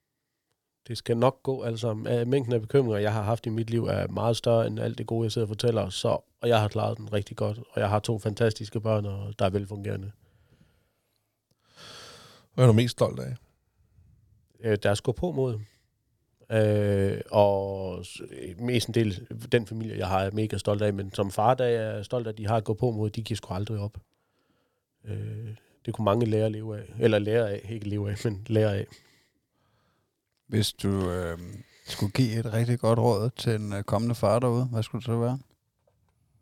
Det skal nok gå. Altså, mængden af bekymringer, jeg har haft i mit liv, er meget større end alt det gode, jeg sidder og fortæller. Så, og jeg har klaret den rigtig godt. Og jeg har to fantastiske børn, og der er velfungerende. Hvad er du mest stolt af? Øh, der skal på Øh, og mest en del den familie, jeg har, er mega stolt af, men som far, er er stolt af, at de har gået på mod, de kan sgu aldrig op. Øh, det kunne mange lære leve af, eller lære af, ikke leve af, men lære af. Hvis du øh, skulle give et rigtig godt råd til en kommende far derude, hvad skulle det så være?